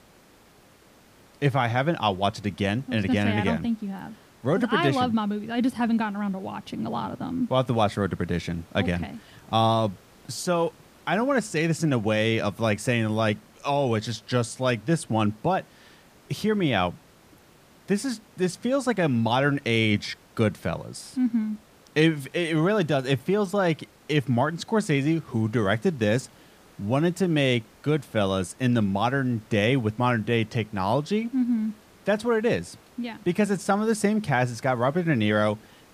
If I haven't, I'll watch it again and again say, and I again. I don't think you have Road because to Perdition. I love mob movies. I just haven't gotten around to watching a lot of them. We'll have to watch Road to Perdition again. Okay. Uh, so I don't want to say this in a way of like saying like, oh, it's just just like this one. But hear me out. This is this feels like a modern age goodfellas mm-hmm. if it really does it feels like if martin scorsese who directed this wanted to make goodfellas in the modern day with modern day technology mm-hmm. that's what it is yeah because it's some of the same cast it's got robert de niro